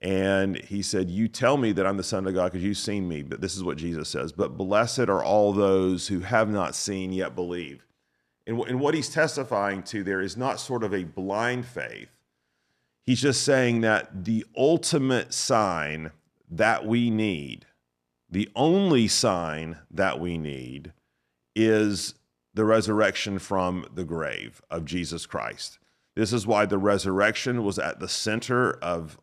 and he said you tell me that i'm the son of god because you've seen me but this is what jesus says but blessed are all those who have not seen yet believe and, w- and what he's testifying to there is not sort of a blind faith he's just saying that the ultimate sign that we need the only sign that we need is the resurrection from the grave of jesus christ this is why the resurrection was at the center of